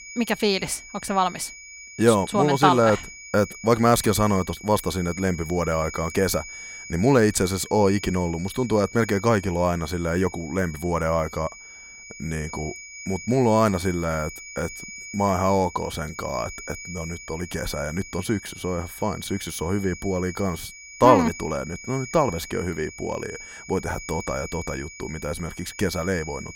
Mikä fiilis? Onko se valmis? Joo, Suomen mulla että, et, vaikka mä äsken sanoin, että vastasin, että lempivuoden aika on kesä, niin mulle ei itse asiassa ole ikinä ollut. Musta tuntuu, että melkein kaikilla on aina joku lempivuoden aika. Niin mutta mulla on aina silleen, että, et, mä oon ihan ok sen että, että et, no nyt oli kesä ja nyt on syksy. Se on ihan fine. Syksyssä on hyviä puolia kanssa talvi tulee nyt. No niin talveskin on hyviä puolia. Voi tehdä tota ja tota juttua, mitä esimerkiksi kesällä ei